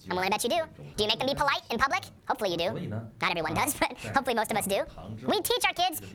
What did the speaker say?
i'm willing to bet you do do you make them be polite in public hopefully you do not everyone does but hopefully most of us do we teach our kids